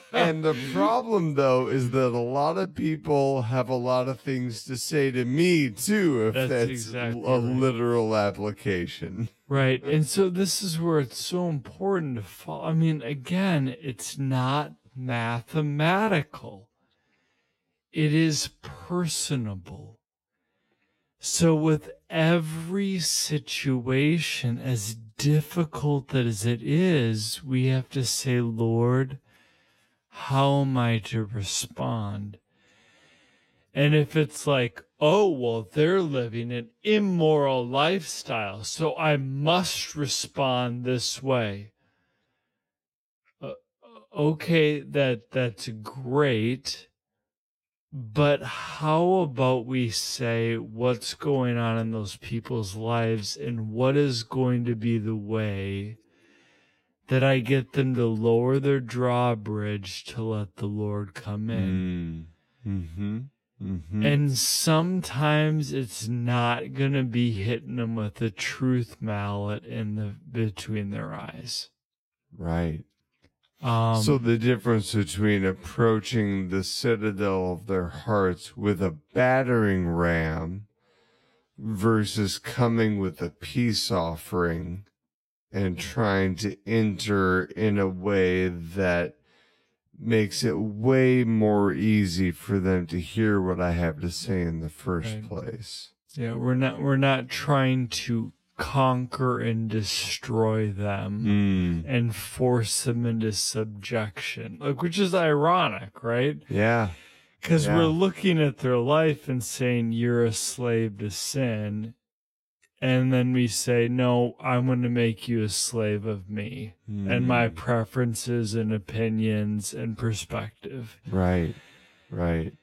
and the problem though is that a lot of people have a lot of things to say to me too if that's, that's exactly a right. literal application right and so this is where it's so important to follow i mean again it's not mathematical it is personable so, with every situation as difficult as it is, we have to say, "Lord, how am I to respond?" And if it's like, "Oh, well, they're living an immoral lifestyle, so I must respond this way." Uh, okay, that that's great, but how about we say what's going on in those people's lives and what is going to be the way that I get them to lower their drawbridge to let the Lord come in? Mm-hmm, mm-hmm. And sometimes it's not going to be hitting them with a truth mallet in the, between their eyes, right? So the difference between approaching the citadel of their hearts with a battering ram versus coming with a peace offering and trying to enter in a way that makes it way more easy for them to hear what I have to say in the first right. place. Yeah, we're not we're not trying to conquer and destroy them mm. and force them into subjection. Like which is ironic, right? Yeah. Cuz yeah. we're looking at their life and saying you're a slave to sin and then we say no i'm going to make you a slave of me mm. and my preferences and opinions and perspective right right